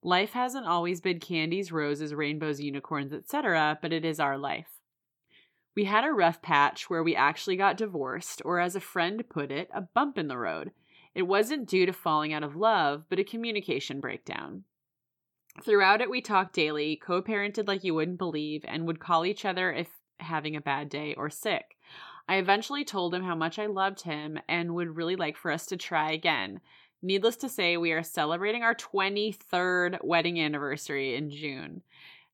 Life hasn't always been candies, roses, rainbows, unicorns, etc., but it is our life. We had a rough patch where we actually got divorced, or as a friend put it, a bump in the road. It wasn't due to falling out of love, but a communication breakdown. Throughout it, we talked daily, co parented like you wouldn't believe, and would call each other if having a bad day or sick. I eventually told him how much I loved him and would really like for us to try again. Needless to say, we are celebrating our 23rd wedding anniversary in June.